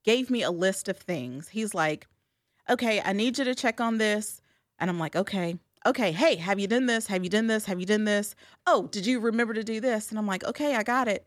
gave me a list of things. He's like, okay, I need you to check on this. And I'm like, okay, okay, hey, have you done this? Have you done this? Have you done this? Oh, did you remember to do this? And I'm like, okay, I got it.